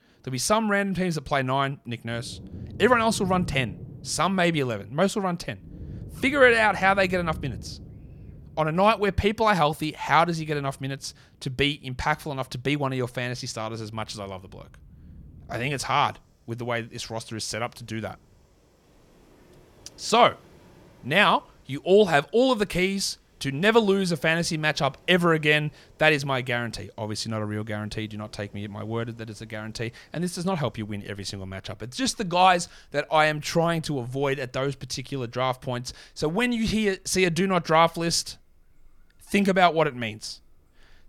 There'll be some random teams that play nine, Nick Nurse. Everyone else will run 10, some maybe 11, most will run 10. Figure it out how they get enough minutes. On a night where people are healthy, how does he get enough minutes to be impactful enough to be one of your fantasy starters as much as I love the bloke? I think it's hard with the way that this roster is set up to do that. So now you all have all of the keys to never lose a fantasy matchup ever again that is my guarantee obviously not a real guarantee do not take me at my word that it is a guarantee and this does not help you win every single matchup it's just the guys that i am trying to avoid at those particular draft points so when you hear, see a do not draft list think about what it means